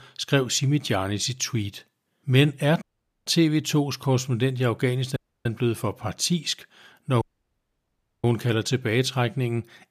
skrev Simidjani i tweet. Men er TV2's korrespondent i Afghanistan blevet for partisk, når hun kalder tilbagetrækningen